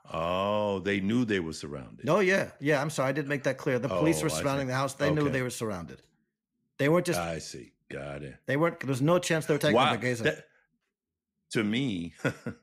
Oh, they knew they were surrounded. Oh no, yeah. Yeah, I'm sorry. I didn't make that clear. The police oh, were surrounding the house. They okay. knew they were surrounded. They weren't just I see. Got it. They weren't there's no chance they're taking wow. the gaze that, To me,